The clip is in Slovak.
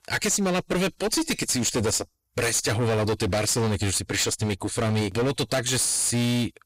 a keď si mala prvé pocity, keď si už teda sa presťahovala do tej Barcelony, keď už si prišla s tými kuframi. Bolo to tak, že si